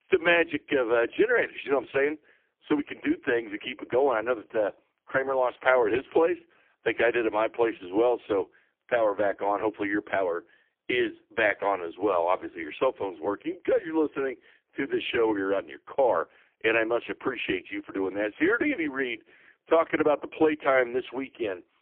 the magic of uh, generators you know what i'm saying so we can do things to keep it going i know that uh, kramer lost power at his place i think i did at my place as well so power back on hopefully your power is back on as well obviously your cell phone's working because you're listening to the show or you're out in your car and i must appreciate you for doing that so here danny Reid talking about the playtime this weekend